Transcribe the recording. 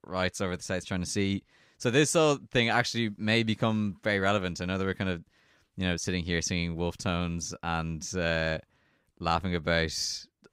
rights over the South trying to see. So this whole thing actually may become very relevant. I know that we're kind of, you know, sitting here, singing wolf tones and uh, laughing about